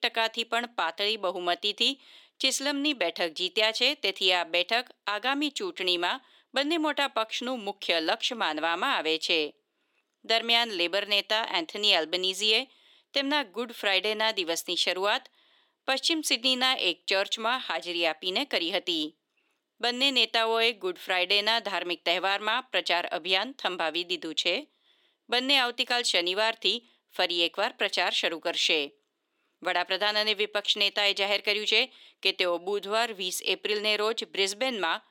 પણ પાતળી બહુમતીથી ચિસ્લમની બેઠક જીત્યા છે તેથી આ બેઠક આગામી ચૂંટણીમાં બંને મોટા પક્ષનું મુખ્ય લક્ષ્ય માનવામાં આવે છે દરમિયાન લેબર નેતા એન્થની એલ્બનીઝીએ તેમના ગુડ ફ્રાઈડેના દિવસની શરૂઆત પશ્ચિમ સિડનીના એક ચર્ચમાં હાજરી આપીને કરી હતી બંને નેતાઓએ ગુડ ફ્રાઇડેના ધાર્મિક તહેવારમાં પ્રચાર અભિયાન થંભાવી દીધું છે બંને આવતીકાલ શનિવારથી ફરી એકવાર પ્રચાર શરૂ કરશે વડાપ્રધાન અને વિપક્ષ નેતાએ જાહેર કર્યું છે કે તેઓ બુધવાર વીસ એપ્રિલને રોજ બ્રિસ્બેનમાં